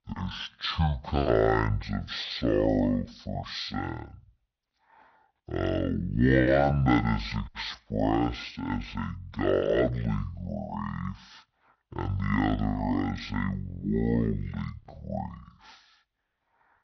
there's two kinds of sorrow for sin, uh, one that is expressed as a godly grief, and the other as a worldly grief.